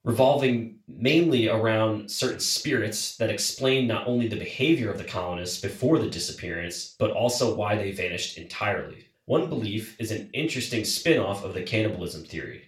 Revolving. Mainly around certain spirits that explain not only the behavior of the colonists before the disappearance, but also why they vanished entirely. One belief is an interesting spin off of the cannibalism theory.